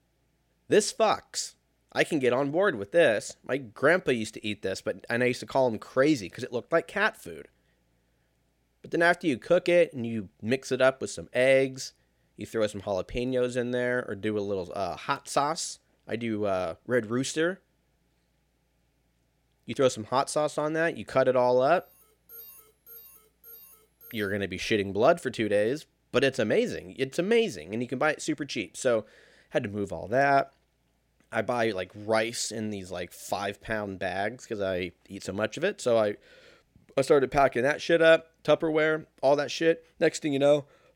this fucks. I can get on board with this. My grandpa used to eat this, but and I used to call him crazy because it looked like cat food. But then after you cook it and you mix it up with some eggs, you throw some jalapenos in there or do a little uh, hot sauce. I do uh, red rooster. You throw some hot sauce on that. You cut it all up. You're gonna be shitting blood for two days, but it's amazing. It's amazing, and you can buy it super cheap. So had to move all that. I buy like rice in these like five pound bags because I eat so much of it. So I I started packing that shit up, Tupperware, all that shit. Next thing you know,